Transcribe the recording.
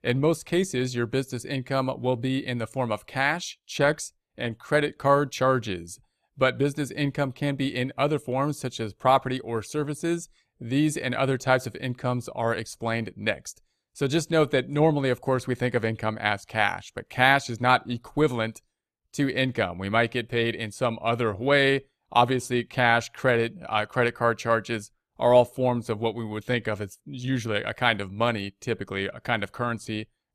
In most cases, your business income will be in the form of cash, checks, and credit card charges. But business income can be in other forms, such as property or services. These and other types of incomes are explained next. So just note that normally, of course, we think of income as cash, but cash is not equivalent to income. We might get paid in some other way. Obviously, cash, credit, uh, credit card charges are all forms of what we would think of as usually a kind of money, typically a kind of currency,